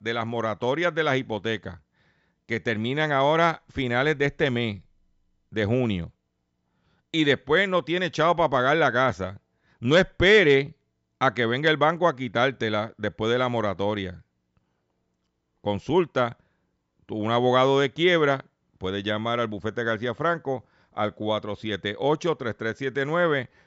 de las moratorias de las hipotecas que terminan ahora finales de este mes de junio y después no tienes chavo para pagar la casa, no espere a que venga el banco a quitártela después de la moratoria. Consulta, un abogado de quiebra, puede llamar al bufete García Franco al